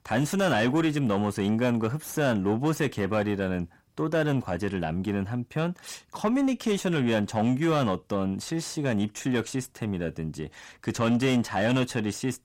단순한 알고리즘 넘어서 인간과 흡수한 로봇의 개발이라는. 또 다른 과제를 남기는 한편 커뮤니케이션을 위한 정교한 어떤 실시간 입출력 시스템이라든지 그 전제인 자연어 처리